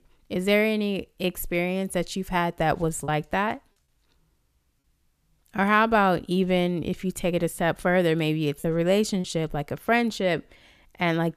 is there any experience that you've had that was like that, or how about even if you take it a step further, maybe it's a relationship, like a friendship, and